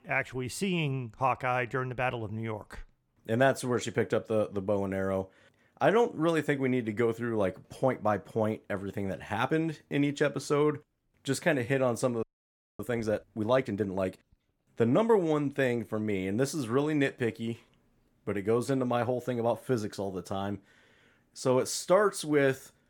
actually seeing Hawkeye during the Battle of New York. And that's where she picked up the, the bow and arrow. I don't really think we need to go through, like, point by point everything that happened in each episode. Just kind of hit on some of the things that we liked and didn't like. The number one thing for me, and this is really nitpicky, but it goes into my whole thing about physics all the time. So it starts with